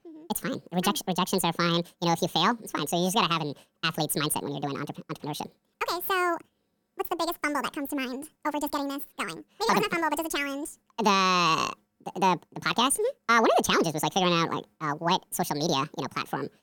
it's fine. Reject, um, rejections are fine. You know if you fail, it's fine. So you just gotta have an athlete's mindset when you're doing entrep- entrepreneurship. Okay, so, what's the biggest fumble that comes to mind? Over just getting this going, maybe uh, it wasn't the, a fumble, uh, but just a challenge. The the the, the podcast. Mm-hmm. Uh, one of the challenges was like figuring out like uh, what social media you know platform